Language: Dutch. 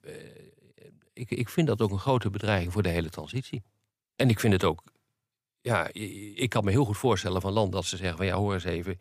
ik, ik vind dat ook een grote bedreiging voor de hele transitie. En ik vind het ook. Ja, ik kan me heel goed voorstellen van landen dat ze zeggen: van ja, hoor eens even.